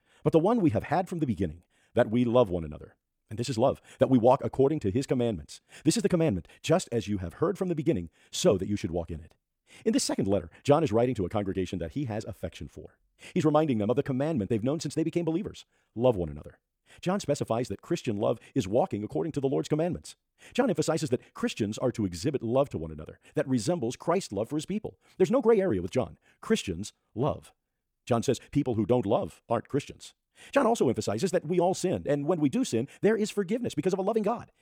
But the one we have had from the beginning, that we love one another. And this is love, that we walk according to his commandments. This is the commandment, just as you have heard from the beginning, so that you should walk in it. In this second letter, John is writing to a congregation that he has affection for. He's reminding them of the commandment they've known since they became believers love one another. John specifies that Christian love is walking according to the Lord's commandments. John emphasizes that Christians are to exhibit love to one another that resembles Christ's love for his people. There's no gray area with John. Christians love. John says people who don't love aren't Christians. John also emphasizes that we all sin, and when we do sin, there is forgiveness because of a loving God